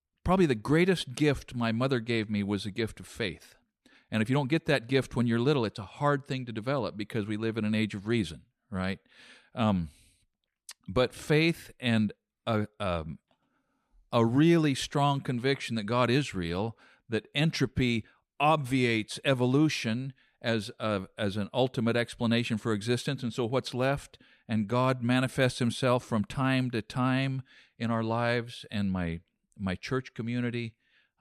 probably the greatest gift my mother gave me was a gift of faith and if you don't get that gift when you're little it's a hard thing to develop because we live in an age of reason right um but faith and a, um, a really strong conviction that God is real, that entropy obviates evolution as, a, as an ultimate explanation for existence. And so, what's left? And God manifests himself from time to time in our lives and my, my church community.